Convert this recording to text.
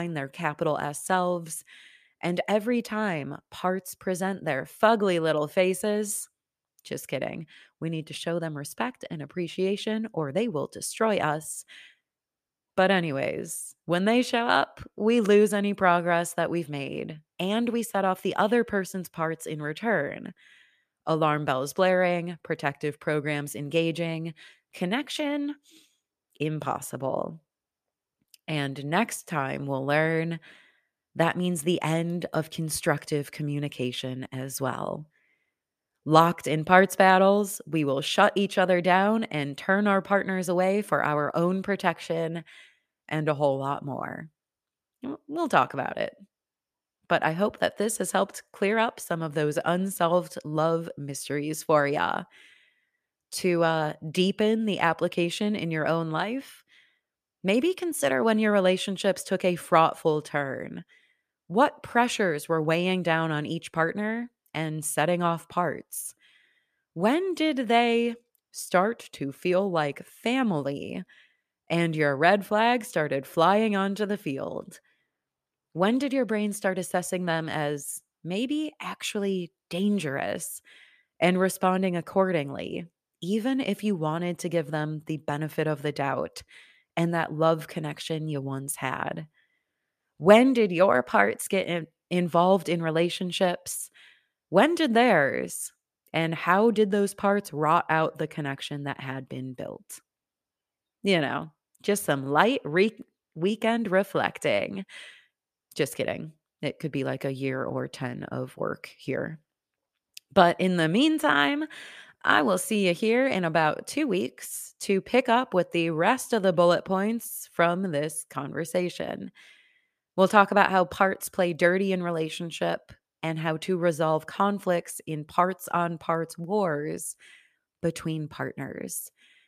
their capital S selves, and every time parts present their fugly little faces—just kidding—we need to show them respect and appreciation, or they will destroy us. But, anyways, when they show up, we lose any progress that we've made, and we set off the other person's parts in return. Alarm bells blaring, protective programs engaging, connection impossible. And next time we'll learn that means the end of constructive communication as well. Locked in parts battles, we will shut each other down and turn our partners away for our own protection and a whole lot more. We'll talk about it. But I hope that this has helped clear up some of those unsolved love mysteries for ya. To uh, deepen the application in your own life, maybe consider when your relationships took a fraughtful turn. What pressures were weighing down on each partner? And setting off parts? When did they start to feel like family and your red flag started flying onto the field? When did your brain start assessing them as maybe actually dangerous and responding accordingly, even if you wanted to give them the benefit of the doubt and that love connection you once had? When did your parts get in- involved in relationships? when did theirs and how did those parts rot out the connection that had been built you know just some light re- weekend reflecting just kidding it could be like a year or 10 of work here but in the meantime i will see you here in about 2 weeks to pick up with the rest of the bullet points from this conversation we'll talk about how parts play dirty in relationship and how to resolve conflicts in parts on parts wars between partners